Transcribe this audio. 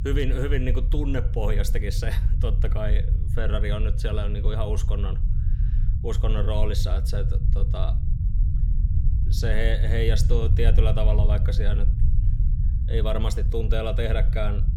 hyvin, hyvin niin kuin se. Totta kai Ferrari on nyt siellä niin kuin ihan uskonnon, uskonnon, roolissa, että se, tota, se he, heijastuu tietyllä tavalla, vaikka siellä nyt ei varmasti tunteella tehdäkään